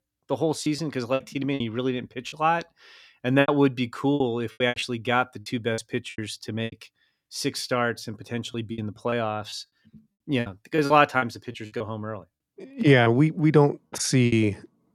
the whole season because, like Tiedemann, he really didn't pitch a lot. And that would be cool if we actually got the two best pitchers to make six starts and potentially be in the playoffs. You know, because a lot of times the pitchers go home early. Yeah, we we don't see